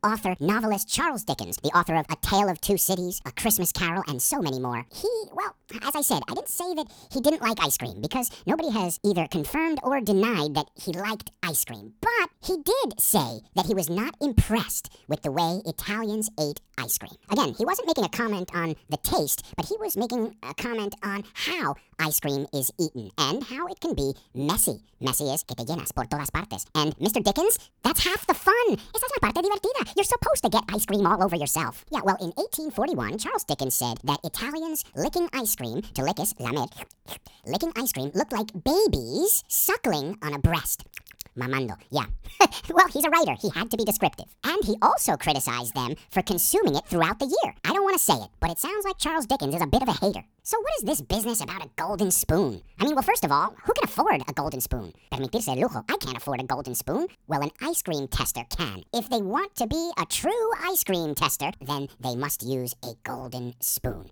author, novelist Charles Dickens, the author of A Tale of Two Cities, A Christmas Carol, and so many more. He, well, as I said, I didn't say that he didn't like ice cream because nobody has either confirmed or denied that he liked ice cream. But he did say that he was not impressed. With the way Italians ate ice cream. Again, he wasn't making a comment on the taste, but he was making a comment on how ice cream is eaten and how it can be messy. Messy is que te llenas por todas partes. And Mr. Dickens? That's half the fun. Esa es la parte divertida. You're supposed to get ice cream all over yourself. Yeah. Well, in 1841, Charles Dickens said that Italians licking ice cream to lickus la mer licking ice cream looked like babies suckling on a breast. Mamando. Yeah. well, he's a writer. He had to be descriptive. And he also criticized them for consuming it throughout the year. I don't want to say it, but it sounds like Charles Dickens is a bit of a hater. So, what is this business about a golden spoon? I mean, well, first of all, who can afford a golden spoon? Permitirse el lujo. I can't afford a golden spoon. Well, an ice cream tester can. If they want to be a true ice cream tester, then they must use a golden spoon.